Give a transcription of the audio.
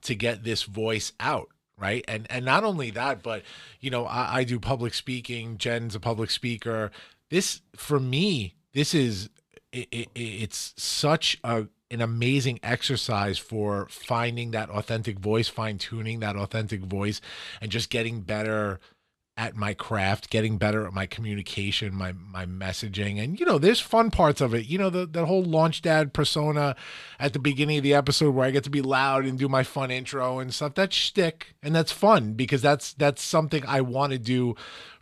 to get this voice out. Right. And, and not only that, but you know, I, I do public speaking. Jen's a public speaker. This for me, this is, it, it, it's such a, an amazing exercise for finding that authentic voice, fine-tuning that authentic voice and just getting better at my craft, getting better at my communication, my my messaging. And, you know, there's fun parts of it. You know, the that whole launch dad persona at the beginning of the episode where I get to be loud and do my fun intro and stuff. That shtick and that's fun because that's that's something I want to do